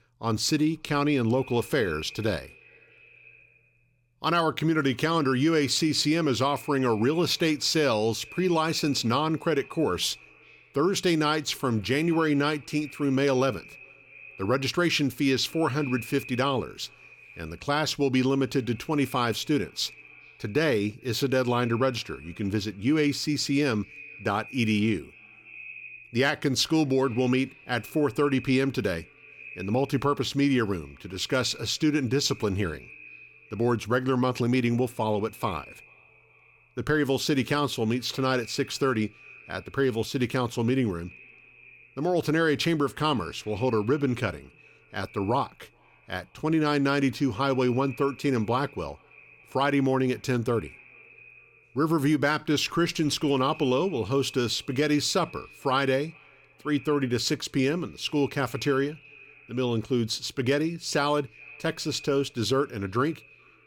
on city county and local affairs today on our community calendar uaccm is offering a real estate sales pre-licensed non-credit course thursday nights from january 19th through may 11th the registration fee is $450 and the class will be limited to 25 students today is the deadline to register you can visit uaccm Dot edu. The Atkins School Board will meet at 4.30 p.m. today in the Multipurpose Media Room to discuss a student discipline hearing. The Board's regular monthly meeting will follow at 5. The Perryville City Council meets tonight at 6.30 at the Perryville City Council Meeting Room. The Moralton Area Chamber of Commerce will hold a ribbon-cutting at The Rock at 2992 Highway 113 in Blackwell Friday morning at 10.30 Riverview Baptist Christian School in Apollo will host a spaghetti supper Friday, 3:30 to 6 p.m. in the school cafeteria. The meal includes spaghetti, salad, texas toast, dessert and a drink,